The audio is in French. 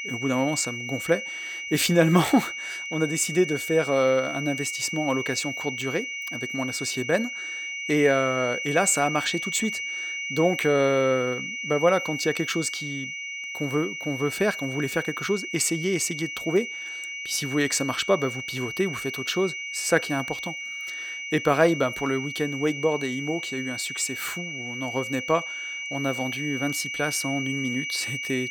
Et au bout d'un moment, ça me gonflait. Et finalement, on a décidé de faire euh, un investissement en location courte durée avec mon associé Ben. Et, euh, et là, ça a marché tout de suite. Donc euh, bah voilà, quand il y a quelque chose qui... Qu'on veut, qu'on veut faire, qu'on voulait faire quelque chose, essayez, essayez de trouver. Puis si vous voyez que ça ne marche pas, bah vous pivotez, vous faites autre chose. C'est ça qui est important. Et pareil, bah pour le week-end Wakeboard et Imo, qui a eu un succès fou, on n'en revenait pas, on a vendu 26 places en une minute. C'était